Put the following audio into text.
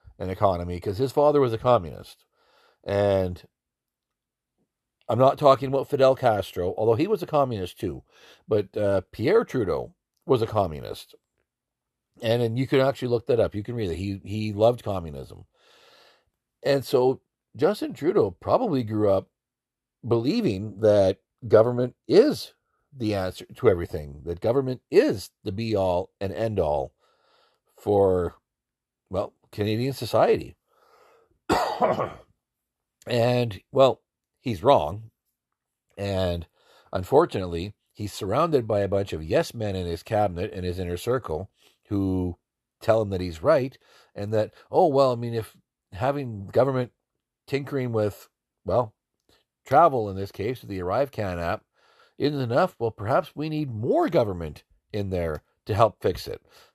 an economy cuz his father was a communist and i'm not talking about fidel castro although he was a communist too but uh, pierre trudeau was a communist and, and you can actually look that up you can read that he, he loved communism and so justin trudeau probably grew up believing that government is the answer to everything that government is the be all and end all for well canadian society and well He's wrong. And unfortunately, he's surrounded by a bunch of yes men in his cabinet and in his inner circle who tell him that he's right. And that, oh, well, I mean, if having government tinkering with, well, travel in this case, the Arrive Can app isn't enough, well, perhaps we need more government in there to help fix it.